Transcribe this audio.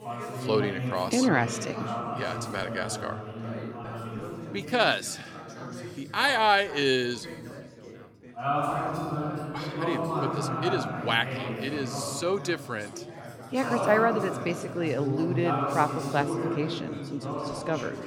floating across. Interesting. Yeah, to Madagascar. Because the II is. How do you even put this? It is wacky. It is so different. Yeah, Chris, I read that it's basically eluded proper classification since it was discovered